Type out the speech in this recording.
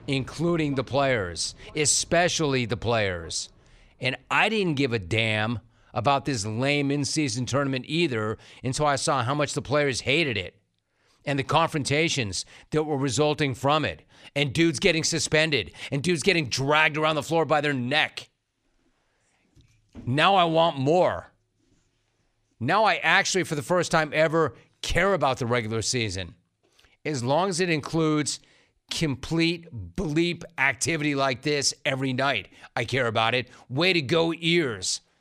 Including the players, especially the players. And I didn't give a damn about this lame in season tournament either until I saw how much the players hated it and the confrontations that were resulting from it, and dudes getting suspended and dudes getting dragged around the floor by their neck. Now I want more. Now I actually, for the first time ever, care about the regular season as long as it includes complete bleep activity like this every night i care about it way to go ears